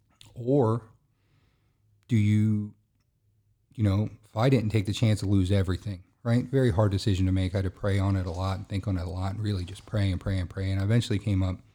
Or do you, you know, if I didn't take the chance to lose everything, right? Very hard decision to make. I had to pray on it a lot and think on it a lot and really just pray and pray and pray. And I eventually came up